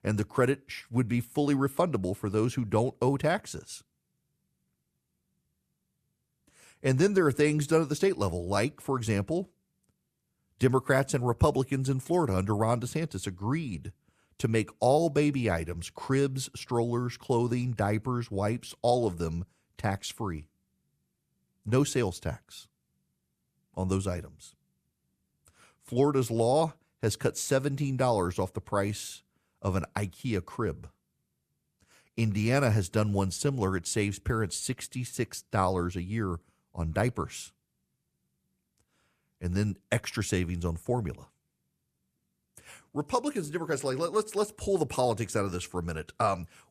and the credit would be fully refundable for those who don't owe taxes. And then there are things done at the state level, like, for example, Democrats and Republicans in Florida under Ron DeSantis agreed to make all baby items, cribs, strollers, clothing, diapers, wipes, all of them tax free, no sales tax. On those items, Florida's law has cut $17 off the price of an IKEA crib. Indiana has done one similar; it saves parents $66 a year on diapers, and then extra savings on formula. Republicans and Democrats, are like, let's let's pull the politics out of this for a minute. Um,